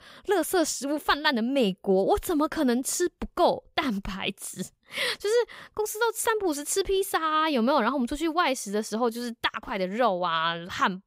垃圾食物泛滥的美国，我怎么可能吃不够？蛋白质就是公司都三不五吃披萨、啊、有没有？然后我们出去外食的时候就是大块的肉啊、汉